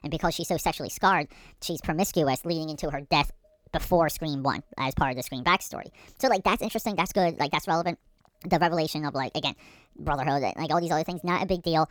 and because she's so sexually scarred She's promiscuous leading into her death before Scream 1 as part of the Scream backstory. So, like, that's interesting. That's good. Like, that's relevant. The revelation of, like, again, Brotherhood, like all these other things, not a big deal.